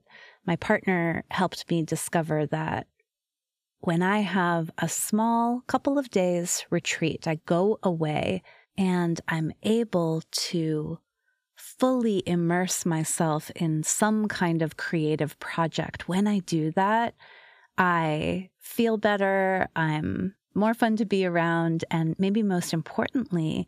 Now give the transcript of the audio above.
my partner helped me discover that when I have a small couple of days retreat, I go away and I'm able to fully immerse myself in some kind of creative project. When I do that, I feel better, I'm more fun to be around, and maybe most importantly,